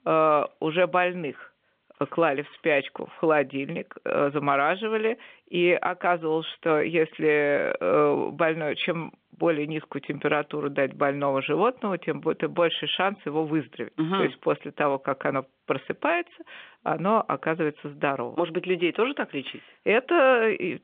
уже больных клали в спячку в холодильник, замораживали. И оказывалось, что если больной, чем более низкую температуру дать больного животного, тем больше шанс его выздороветь. Uh-huh. То есть после того, как оно просыпается, оно оказывается здоровым. Может быть, людей тоже так лечить? Это и